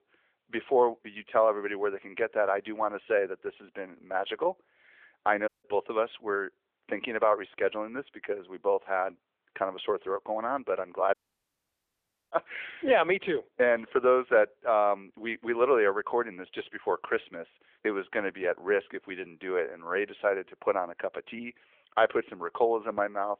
before you tell everybody where they can get that, I do want to say that this has been magical. I know that both of us were thinking about rescheduling this because we both had. Kind of a sore throat going on, but I'm glad yeah, me too. And for those that um, we, we literally are recording this just before Christmas, it was going to be at risk if we didn't do it. And Ray decided to put on a cup of tea. I put some Ricolas in my